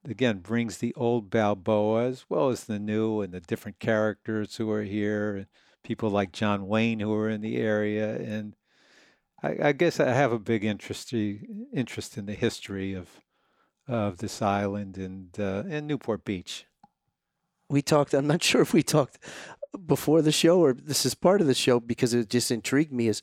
again brings the old balboa as well as the new and the different characters who are here and people like john wayne who are in the area and i, I guess i have a big interest interest in the history of of this island and, uh, and newport beach we talked i'm not sure if we talked before the show or this is part of the show because it just intrigued me is